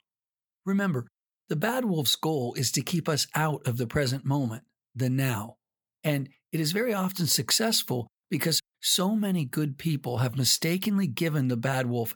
Remember, the bad wolf's goal is to keep us out of the present moment, the now. And it is very often successful because so many good people have mistakenly given the bad wolf